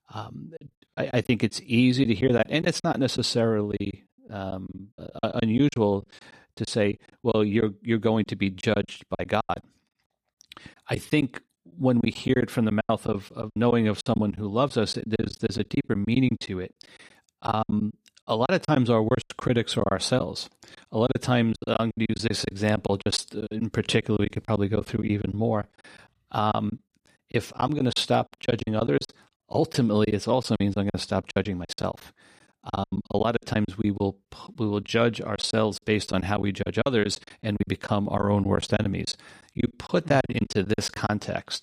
I, I think it's easy to hear that, and it's not necessarily um, uh, unusual to say, "Well, you you're going to be judged by God." i think when we hear it from the mouth of, of knowing of someone who loves us there's, there's a deeper meaning to it um, a lot of times our worst critics are ourselves a lot of times i'm going to use this example just in particular we could probably go through even more um, if i'm going to stop judging others ultimately it also means i'm going to stop judging myself um, a lot of times we will we will judge ourselves based on how we judge others, and we become our own worst enemies. You put that into this context,